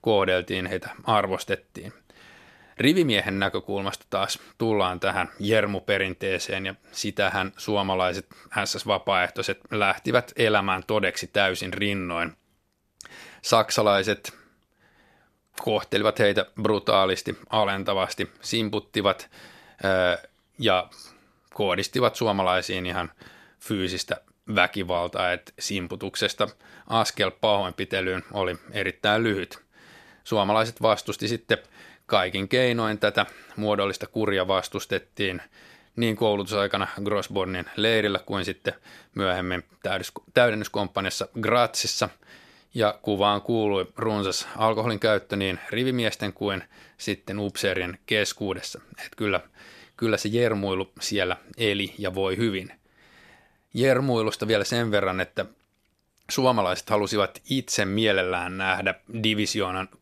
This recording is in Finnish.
kohdeltiin, heitä arvostettiin. Rivimiehen näkökulmasta taas tullaan tähän jermuperinteeseen ja sitähän suomalaiset SS-vapaaehtoiset lähtivät elämään todeksi täysin rinnoin. Saksalaiset kohtelivat heitä brutaalisti, alentavasti, simputtivat öö, ja kohdistivat suomalaisiin ihan fyysistä väkivaltaa, että simputuksesta askel pahoinpitelyyn oli erittäin lyhyt. Suomalaiset vastusti sitten kaikin keinoin tätä muodollista kurja vastustettiin niin koulutusaikana Grosbornin leirillä kuin sitten myöhemmin täydennyskomppanjassa Grazissa, Ja kuvaan kuului runsas alkoholin käyttö niin rivimiesten kuin sitten upseerien keskuudessa. Että kyllä Kyllä se jermuilu siellä eli ja voi hyvin. Jermuilusta vielä sen verran, että suomalaiset halusivat itse mielellään nähdä divisioonan